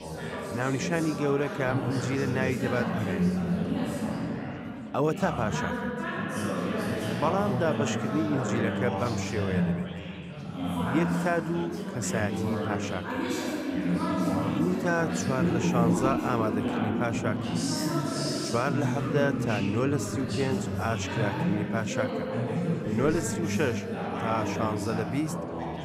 ناونیشانی گەورەکەم ئینجیلە نوی دەبات ئەمێ. ئەوە تا پاشاکەت بەڵام دا بەشکردنی ئنجیلەکە بەم شێوەیە دەبێت یک تا دوو کەسای پاشاکە دوو تا چوار لە شانزا ئامادەکردنی پاشاکە. چوار لەهدە تا35 ئاشکراکردنی پاشاکە 36 تا شانز 2020